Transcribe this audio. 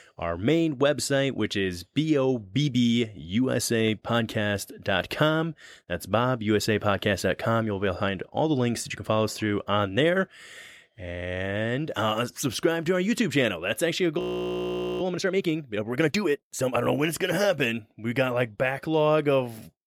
our main website which is B-O-B-B-U-SA-Podcast.com. that's Bob, Podcast.com. you'll be able to find all the links that you can follow us through on there and uh, subscribe to our youtube channel that's actually a goal i'm gonna start making we're gonna do it some i don't know when it's gonna happen we got like backlog of